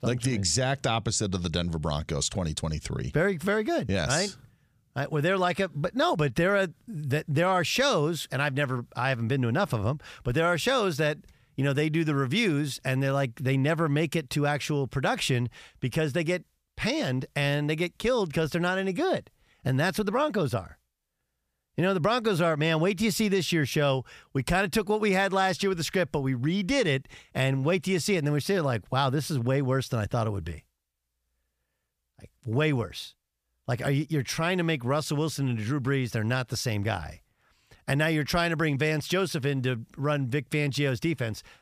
like the exact opposite of the Denver Broncos 2023. Very very good. Yes. Right? Right, well, they're like a, but no, but there are there are shows, and I've never, I haven't been to enough of them, but there are shows that, you know, they do the reviews and they're like, they never make it to actual production because they get panned and they get killed because they're not any good. And that's what the Broncos are. You know, the Broncos are, man, wait till you see this year's show. We kind of took what we had last year with the script, but we redid it and wait till you see it. And then we say, like, wow, this is way worse than I thought it would be. Like, way worse. Like are you, you're trying to make Russell Wilson and Drew Brees, they're not the same guy, and now you're trying to bring Vance Joseph in to run Vic Fangio's defense.